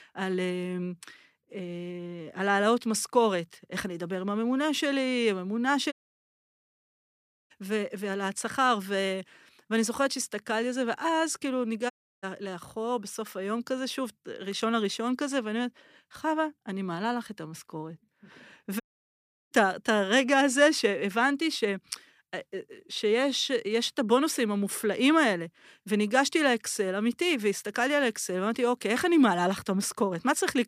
על... על העלאות משכורת, איך אני אדבר עם הממונה שלי, הממונה שלי, והעלאה שכר. ו- ואני זוכרת שהסתכלתי על זה, ואז כאילו ניגשתי לאחור בסוף היום כזה, שוב, ראשון לראשון כזה, ואני אומרת, חווה, אני מעלה לך את המשכורת. ואני זוכרת את הרגע הזה שהבנתי ש... שיש את הבונוסים המופלאים האלה. וניגשתי לאקסל, אמיתי, והסתכלתי על האקסל, ואמרתי, אוקיי, איך אני מעלה לך את המשכורת? מה צריך